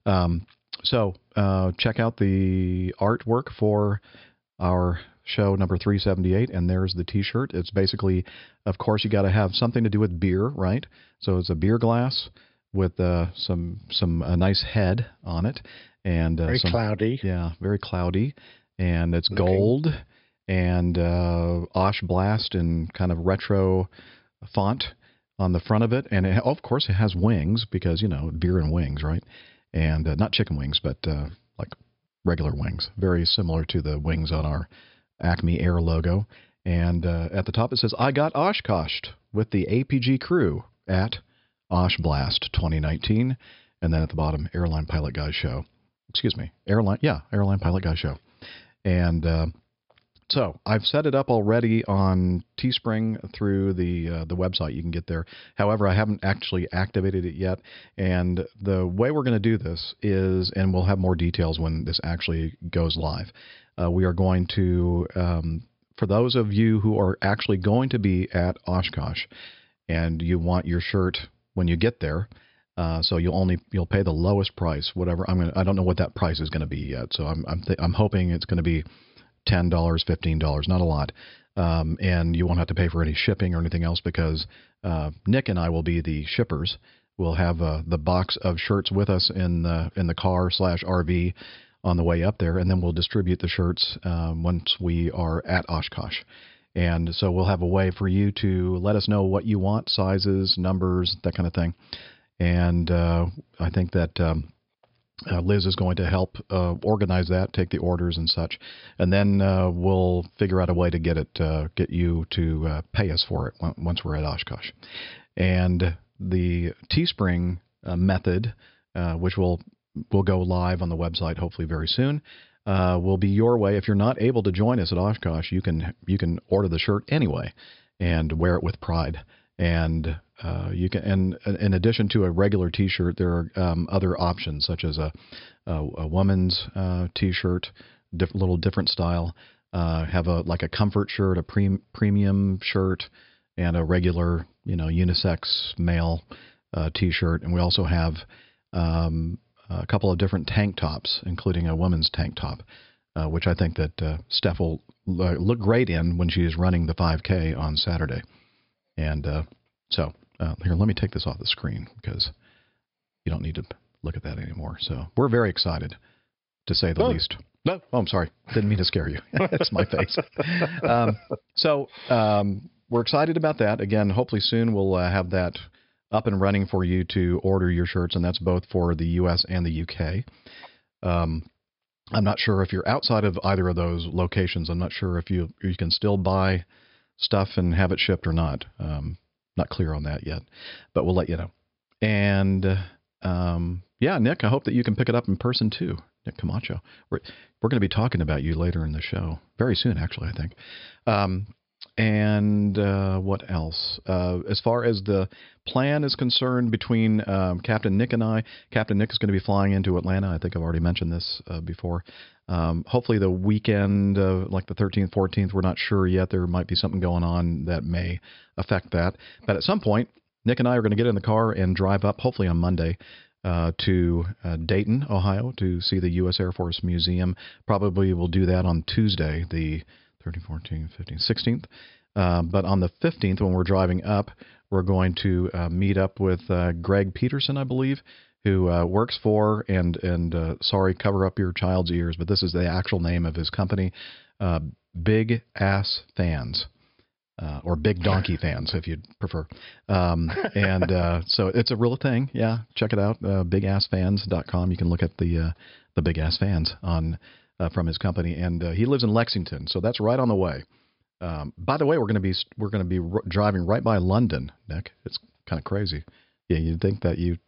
so uh, check out the artwork for our show number three seventy eight, and there's the T-shirt. It's basically, of course, you got to have something to do with beer, right? So it's a beer glass with uh, some some a nice head on it. And it's uh, cloudy. Yeah, very cloudy. And it's Looking. gold and uh, Osh Blast and kind of retro font on the front of it. And it, of course, it has wings because, you know, beer and wings, right? And uh, not chicken wings, but uh, like regular wings, very similar to the wings on our Acme Air logo. And uh, at the top, it says, I got Oshkoshed with the APG crew at Osh Blast 2019. And then at the bottom, Airline Pilot Guys Show. Excuse me, airline. Yeah, airline pilot guy show. And uh, so I've set it up already on Teespring through the uh, the website. You can get there. However, I haven't actually activated it yet. And the way we're going to do this is, and we'll have more details when this actually goes live. Uh, we are going to, um, for those of you who are actually going to be at Oshkosh, and you want your shirt when you get there. Uh, so you'll only you'll pay the lowest price whatever I'm gonna, i don't know what that price is going to be yet so i'm, I'm, th- I'm hoping it's going to be $10 $15 not a lot um, and you won't have to pay for any shipping or anything else because uh, nick and i will be the shippers we'll have uh, the box of shirts with us in the, in the car slash rv on the way up there and then we'll distribute the shirts um, once we are at oshkosh and so we'll have a way for you to let us know what you want sizes numbers that kind of thing and uh, I think that um, uh, Liz is going to help uh, organize that, take the orders and such, and then uh, we'll figure out a way to get it, uh, get you to uh, pay us for it once we're at Oshkosh. And the Teespring uh, method, uh, which will will go live on the website hopefully very soon, uh, will be your way. If you're not able to join us at Oshkosh, you can you can order the shirt anyway and wear it with pride. And uh, you can, and, and in addition to a regular T-shirt, there are um, other options such as a a, a woman's uh, T-shirt, diff- little different style. Uh, have a like a comfort shirt, a pre- premium shirt, and a regular you know unisex male uh, T-shirt. And we also have um, a couple of different tank tops, including a woman's tank top, uh, which I think that uh, Steph will uh, look great in when she is running the 5K on Saturday. And uh, so, uh, here. Let me take this off the screen because you don't need to look at that anymore. So, we're very excited, to say the no. least. No, oh, I'm sorry. Didn't mean to scare you. it's my face. um, so, um, we're excited about that. Again, hopefully soon we'll uh, have that up and running for you to order your shirts, and that's both for the U.S. and the U.K. Um, I'm not sure if you're outside of either of those locations. I'm not sure if you you can still buy stuff and have it shipped or not um not clear on that yet but we'll let you know and uh, um yeah nick i hope that you can pick it up in person too nick camacho we're we're going to be talking about you later in the show very soon actually i think um and uh, what else? Uh, as far as the plan is concerned, between uh, Captain Nick and I, Captain Nick is going to be flying into Atlanta. I think I've already mentioned this uh, before. Um, hopefully, the weekend, uh, like the 13th, 14th, we're not sure yet. There might be something going on that may affect that. But at some point, Nick and I are going to get in the car and drive up. Hopefully, on Monday, uh, to uh, Dayton, Ohio, to see the U.S. Air Force Museum. Probably, we'll do that on Tuesday. The 13, 14, 15, 16th. Uh, but on the 15th, when we're driving up, we're going to uh, meet up with uh, Greg Peterson, I believe, who uh, works for, and and uh, sorry, cover up your child's ears, but this is the actual name of his company uh, Big Ass Fans, uh, or Big Donkey Fans, if you'd prefer. Um, and uh, so it's a real thing. Yeah, check it out, uh, bigassfans.com. You can look at the, uh, the Big Ass Fans on uh, from his company, and uh, he lives in Lexington, so that's right on the way um by the way we're gonna be we're gonna be r- driving right by London, Nick it's kind of crazy, yeah, you'd think that you